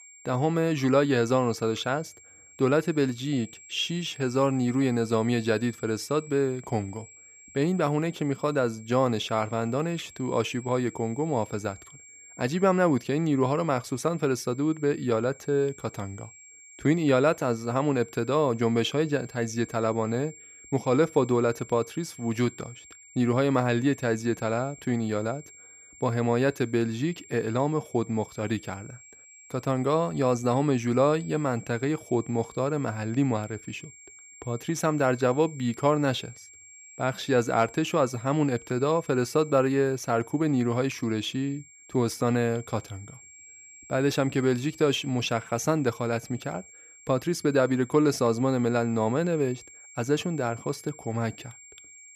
دهم جولای 1960 دولت بلژیک 6000 نیروی نظامی جدید فرستاد به کنگو. به این بهونه که میخواد از جان شهروندانش تو آشیبهای کنگو محافظت کنه. عجیب هم نبود که این نیروها رو مخصوصا فرستاده بود به ایالت کاتانگا. تو این ایالت از همون ابتدا جنبش های تجزیه طلبانه مخالف با دولت پاتریس وجود داشت. نیروهای محلی تجزیه طلب تو این ایالت با حمایت بلژیک اعلام خودمختاری کردند. کاتانگا 11 همه جولای یه منطقه خودمختار محلی معرفی شد. پاتریس هم در جواب بیکار نشست. بخشی از ارتش و از همون ابتدا فرستاد برای سرکوب نیروهای شورشی تو استان کاتانگا. بعدش هم که بلژیک داشت مشخصا دخالت میکرد پاتریس به دبیر کل سازمان ملل نامه نوشت ازشون درخواست کمک کرد.